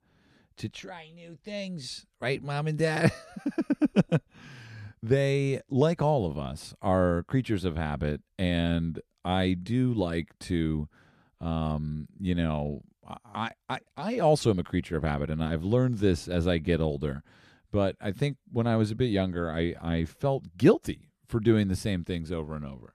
to try new things, right, mom and dad. they, like all of us, are creatures of habit, and I do like to, um, you know, I, I, I also am a creature of habit, and I've learned this as I get older. But I think when I was a bit younger, I, I felt guilty for doing the same things over and over.